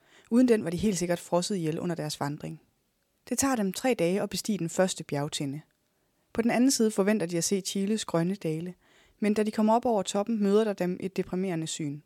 Uden den var de helt sikkert frosset ihjel under deres vandring. Det tager dem tre dage at bestige den første bjergtinde. På den anden side forventer de at se Chiles grønne dale, men da de kommer op over toppen, møder der dem et deprimerende syn.